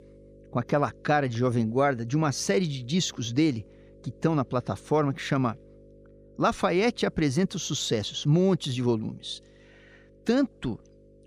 com aquela cara de jovem guarda, de uma série de discos dele que estão na plataforma que chama Lafayette apresenta os sucessos, montes de volumes. Tanto